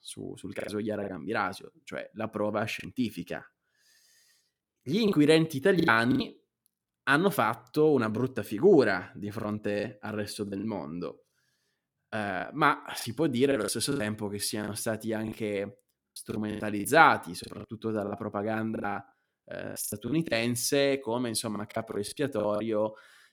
su, sul caso Iara Gambirasio, cioè la prova scientifica gli inquirenti italiani. Hanno fatto una brutta figura di fronte al resto del mondo, eh, ma si può dire allo stesso tempo che siano stati anche strumentalizzati, soprattutto dalla propaganda eh, statunitense come insomma capro espiatorio